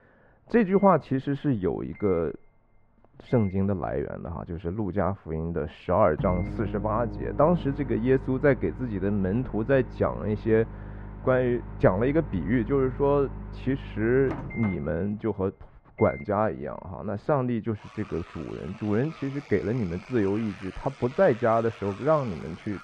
这句话其实是有一个圣经的来源的哈，就是《路加福音》的十二章四十八节。当时这个耶稣在给自己的门徒在讲一些。关于讲了一个比喻，就是说，其实你们就和管家一样哈、啊，那上帝就是这个主人，主人其实给了你们自由意志，他不在家的时候，让你们去